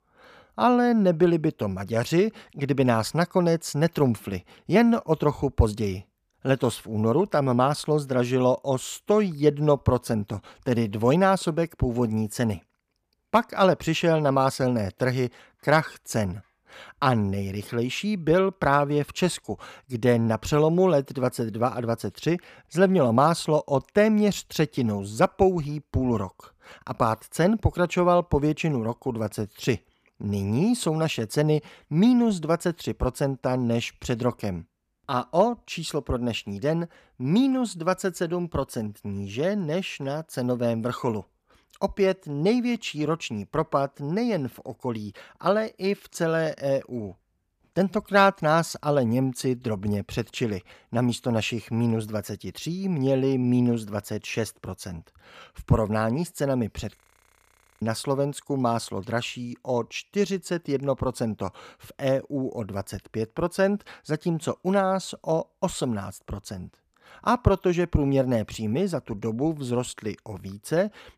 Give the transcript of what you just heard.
ale nebyli by to Maďaři, kdyby nás nakonec netrumfli, jen o trochu později. Letos v únoru tam máslo zdražilo o 101%, tedy dvojnásobek původní ceny. Pak ale přišel na máselné trhy krach cen. A nejrychlejší byl právě v Česku, kde na přelomu let 22 a 23 zlevnilo máslo o téměř třetinu za pouhý půl rok. A pát cen pokračoval po většinu roku 23. Nyní jsou naše ceny minus 23% než před rokem. A o číslo pro dnešní den minus 27% níže než na cenovém vrcholu. Opět největší roční propad nejen v okolí, ale i v celé EU. Tentokrát nás ale Němci drobně předčili. Na místo našich -23 měli -26 V porovnání s cenami před na Slovensku máslo dražší o 41 v EU o 25 zatímco u nás o 18 A protože průměrné příjmy za tu dobu vzrostly o více,